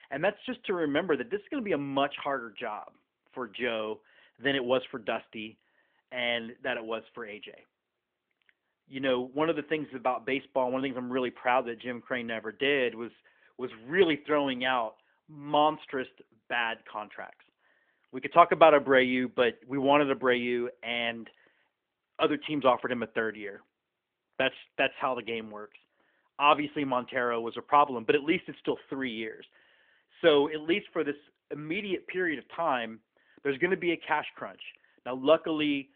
And that's just to remember that this is going to be a much harder job for Joe than it was for Dusty and that it was for AJ. You know, one of the things about baseball, one of the things I'm really proud that Jim Crane never did was was really throwing out monstrous bad contracts. We could talk about Abreu, but we wanted Abreu and other teams offered him a third year. That's that's how the game works. Obviously Montero was a problem, but at least it's still 3 years. So, at least for this immediate period of time, there's going to be a cash crunch. Now, luckily,